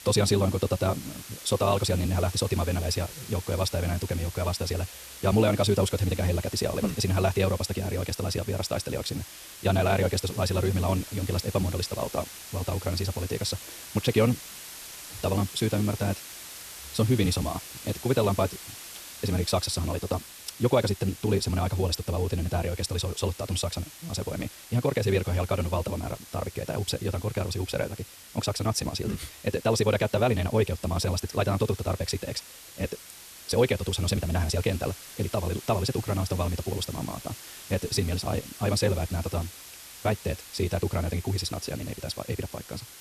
tosiaan silloin kun tota tämä sota alkoi siellä, niin nehän lähti sotimaan venäläisiä joukkoja vastaan ja Venäjän tukemia joukkoja vastaan siellä. Ja mulle ei ainakaan syytä uskoa, että he mitenkään helläkätisiä olivat. Mm. Ja sinnehän lähti Euroopastakin äärioikeistolaisia vierastaistelijoiksi sinne. Ja näillä äärioikeistolaisilla ryhmillä on jonkinlaista epämuodollista valtaa, valtaa Ukrainan sisäpolitiikassa. Mutta sekin on tavallaan syytä ymmärtää, että se on hyvin iso maa. Et kuvitellaanpa, että esimerkiksi Saksassahan oli tota, joku aika sitten tuli semmoinen aika huolestuttava uutinen, että ääri oikeasti oli soluttautunut Saksan asevoimiin. Ihan korkeisiin virkoihin oli kadonnut valtava määrä tarvikkeita ja upse, jotain korkea-arvoisia upsereitakin. Onko Saksa natsimaa silti? Mm. Et tällaisia voidaan käyttää välineinä oikeuttamaan sellaista, että laitetaan totuutta tarpeeksi itseeksi että se oikea totuushan on se, mitä me nähdään siellä kentällä. Eli tavalliset ukrainalaiset on valmiita puolustamaan maataan. Et siinä mielessä aivan selvää, että nämä tota väitteet siitä, että Ukraina jotenkin kuhisisi natsia, niin ei, pitäisi, ei pidä paikkaansa.